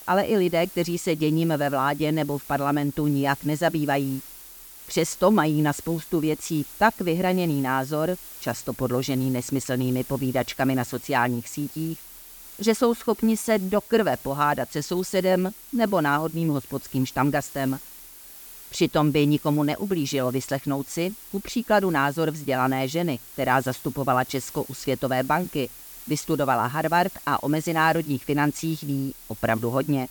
ale i lidé, kteří se děním ve vládě nebo v parlamentu nijak nezabývají. Přesto mají na spoustu věcí tak vyhraněný názor, často podložený nesmyslnými povídačkami na sociálních sítích, že jsou schopni se do krve pohádat se sousedem nebo náhodným hospodským štamgastem. Přitom by nikomu neublížilo vyslechnout si ku příkladu názor vzdělané ženy, která zastupovala Česko u Světové banky Vystudovala Harvard a o mezinárodních financích ví opravdu hodně.